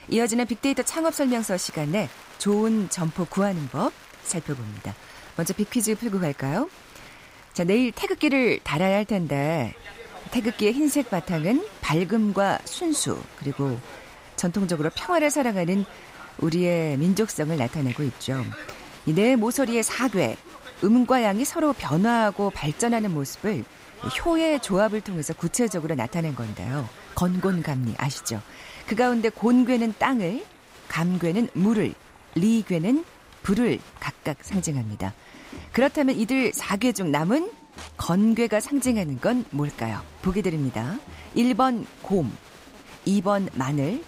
이어지는 빅데이터 창업 설명서 시간에 좋은 점포 구하는 법 살펴봅니다. 먼저 빅퀴즈 풀고 갈까요? 자, 내일 태극기를 달아야 할 텐데. 태극기의 흰색 바탕은 밝음과 순수, 그리고 전통적으로 평화를 사랑하는 우리의 민족성을 나타내고 있죠. 이네 모서리의 사괘, 음과 양이 서로 변화하고 발전하는 모습을 효의 조합을 통해서 구체적으로 나타낸 건데요. 건곤감리 아시죠? 그 가운데 곤괘는 땅을, 감괘는 물을, 리괘는 불을 각각 상징합니다. 그렇다면 이들 4개 중 남은 건괴가 상징하는 건 뭘까요? 보기 드립니다. 1번 곰, 2번 마늘,